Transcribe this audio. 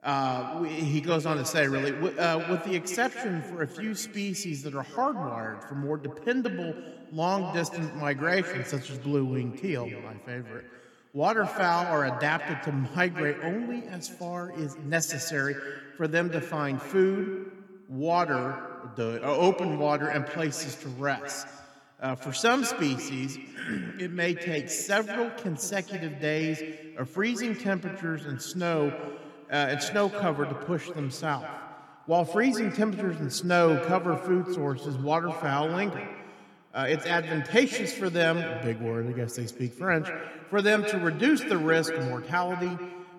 Uh, we, he goes on to say, really, uh, with the exception for a few species that are hardwired for more dependable long-distance migration, such as blue-winged teal, my favorite waterfowl, are adapted to migrate only as far as necessary for them to find food, water, the, uh, open water, and places to rest. Uh, for some species, it may take several consecutive days of freezing temperatures and snow. Uh, and snow cover to push them south, while freezing temperatures and snow cover food sources, waterfowl linger. Uh, it's advantageous for them—big word, I guess—they speak French—for them to reduce the risk of mortality